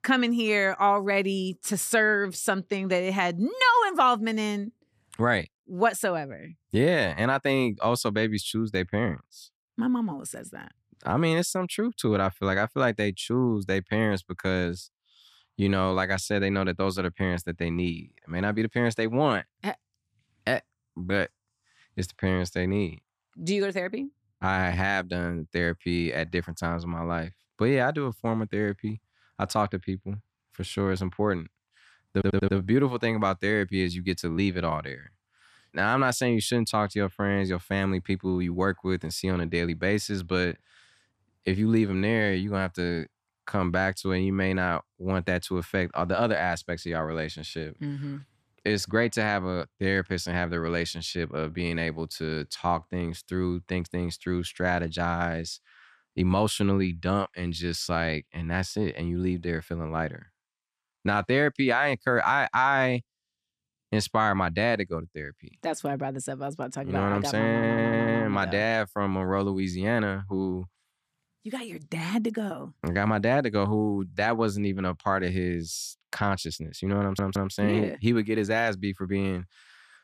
coming here already to serve something that it had no involvement in right whatsoever yeah and i think also babies choose their parents my mom always says that i mean there's some truth to it i feel like i feel like they choose their parents because you know like i said they know that those are the parents that they need it may not be the parents they want uh, but it's the parents they need. Do you go to therapy? I have done therapy at different times in my life. But yeah, I do a form of therapy. I talk to people, for sure, it's important. The beautiful thing about therapy is you get to leave it all there. Now, I'm not saying you shouldn't talk to your friends, your family, people you work with and see on a daily basis, but if you leave them there, you're gonna have to come back to it and you may not want that to affect all the other aspects of your relationship. Mm-hmm. It's great to have a therapist and have the relationship of being able to talk things through, think things through, strategize, emotionally dump and just like and that's it. And you leave there feeling lighter. Now, therapy, I encourage I I inspire my dad to go to therapy. That's why I brought this up. I was about to talk you about You know what, what I'm saying? My, mom, my dad from Monroe, Louisiana, who you got your dad to go. I got my dad to go, who that wasn't even a part of his consciousness. You know what I'm saying? Yeah. He would get his ass beat for being